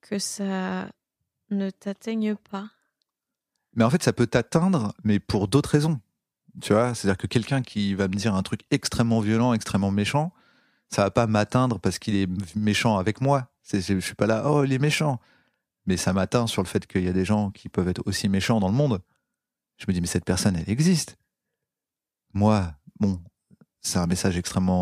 que ça ne t'atteigne pas. Mais en fait, ça peut t'atteindre, mais pour d'autres raisons. Tu vois, c'est-à-dire que quelqu'un qui va me dire un truc extrêmement violent, extrêmement méchant, ça va pas m'atteindre parce qu'il est méchant avec moi. C'est, je suis pas là « Oh, il est méchant !» Mais ça m'atteint sur le fait qu'il y a des gens qui peuvent être aussi méchants dans le monde. Je me dis « Mais cette personne, elle existe !» Moi, bon, c'est un message